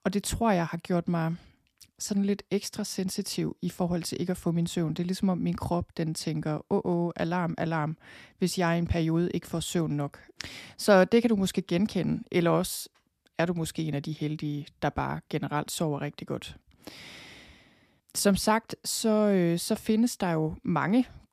Og det tror jeg har gjort mig sådan lidt ekstra sensitiv i forhold til ikke at få min søvn. Det er ligesom om min krop den tænker, åh oh, oh, alarm alarm, hvis jeg i en periode ikke får søvn nok. Så det kan du måske genkende, eller også er du måske en af de heldige, der bare generelt sover rigtig godt. Som sagt, så, øh, så findes der jo mange